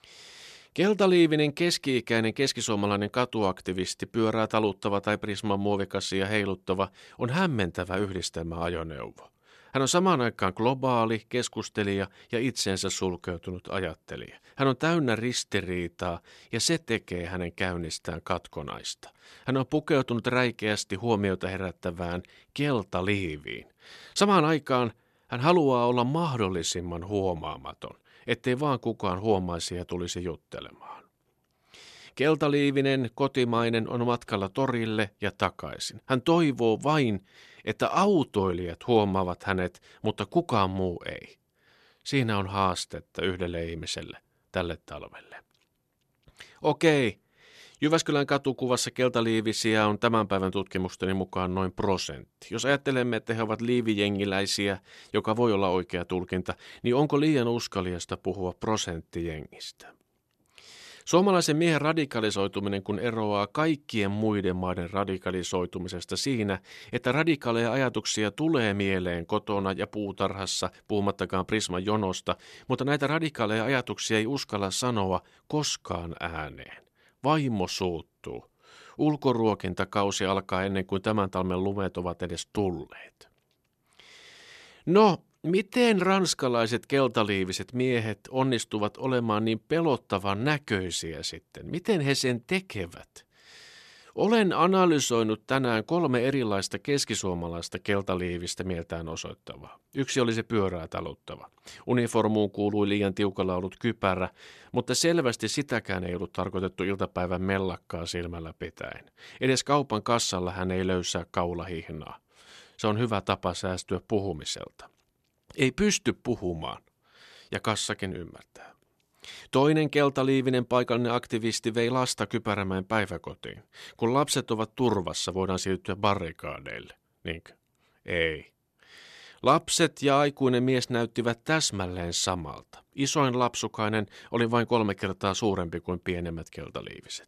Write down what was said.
Keltaliivinen keski-ikäinen keskisuomalainen katuaktivisti, pyörää taluttava tai prisma muovikassi ja heiluttava on hämmentävä yhdistelmä ajoneuvo. Hän on samaan aikaan globaali keskustelija ja itseensä sulkeutunut ajattelija. Hän on täynnä ristiriitaa ja se tekee hänen käynnistään katkonaista. Hän on pukeutunut räikeästi huomiota herättävään kelta-liiviin. Samaan aikaan hän haluaa olla mahdollisimman huomaamaton, ettei vaan kukaan huomaisia tulisi juttelemaan. Keltaliivinen kotimainen on matkalla torille ja takaisin. Hän toivoo vain, että autoilijat huomaavat hänet, mutta kukaan muu ei. Siinä on haastetta yhdelle ihmiselle tälle talvelle. Okei, okay. Jyväskylän katukuvassa keltaliivisiä on tämän päivän tutkimusteni mukaan noin prosentti. Jos ajattelemme, että he ovat liivijengiläisiä, joka voi olla oikea tulkinta, niin onko liian uskallista puhua prosenttijengistä? Suomalaisen miehen radikalisoituminen kun eroaa kaikkien muiden maiden radikalisoitumisesta siinä, että radikaaleja ajatuksia tulee mieleen kotona ja puutarhassa, puhumattakaan prisma jonosta, mutta näitä radikaaleja ajatuksia ei uskalla sanoa koskaan ääneen. Vaimo suuttuu. Ulkoruokintakausi alkaa ennen kuin tämän talven lumet ovat edes tulleet. No, Miten ranskalaiset keltaliiviset miehet onnistuvat olemaan niin pelottavan näköisiä sitten? Miten he sen tekevät? Olen analysoinut tänään kolme erilaista keskisuomalaista keltaliivistä mieltään osoittavaa. Yksi oli se pyörää taluttava. Uniformuun kuului liian tiukalla ollut kypärä, mutta selvästi sitäkään ei ollut tarkoitettu iltapäivän mellakkaa silmällä pitäen. Edes kaupan kassalla hän ei löysää kaulahihnaa. Se on hyvä tapa säästyä puhumiselta. Ei pysty puhumaan. Ja kassakin ymmärtää. Toinen keltaliivinen paikallinen aktivisti vei lasta kypärämään päiväkotiin. Kun lapset ovat turvassa, voidaan siirtyä barrikaadeille. Niin? Ei. Lapset ja aikuinen mies näyttivät täsmälleen samalta. Isoin lapsukainen oli vain kolme kertaa suurempi kuin pienemmät